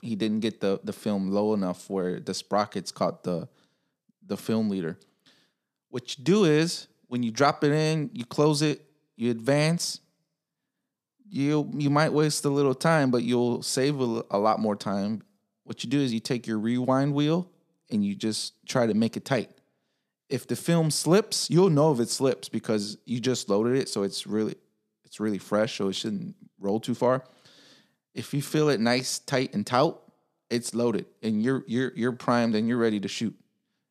he didn't get the, the film low enough where the sprockets caught the the film leader. What you do is when you drop it in, you close it, you advance you, you might waste a little time but you'll save a, l- a lot more time what you do is you take your rewind wheel and you just try to make it tight if the film slips you'll know if it slips because you just loaded it so it's really it's really fresh so it shouldn't roll too far if you feel it nice tight and tout it's loaded and you're you're you're primed and you're ready to shoot